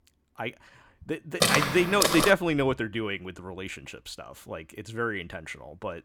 I, they know they definitely know what they're doing with the relationship stuff like it's very intentional but